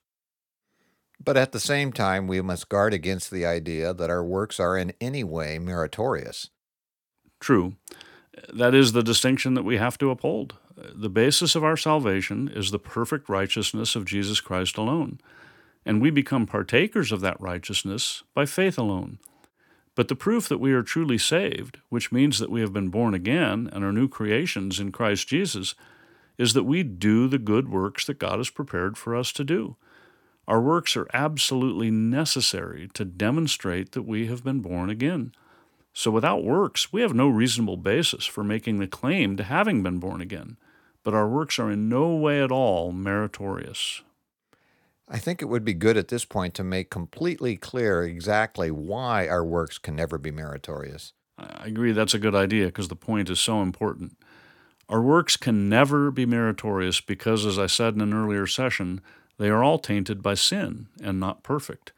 But at the same time, we must guard against the idea that our works are in any way meritorious. True. That is the distinction that we have to uphold. The basis of our salvation is the perfect righteousness of Jesus Christ alone, and we become partakers of that righteousness by faith alone. But the proof that we are truly saved, which means that we have been born again and are new creations in Christ Jesus, is that we do the good works that God has prepared for us to do. Our works are absolutely necessary to demonstrate that we have been born again. So without works, we have no reasonable basis for making the claim to having been born again. But our works are in no way at all meritorious. I think it would be good at this point to make completely clear exactly why our works can never be meritorious. I agree, that's a good idea because the point is so important. Our works can never be meritorious because, as I said in an earlier session, they are all tainted by sin and not perfect,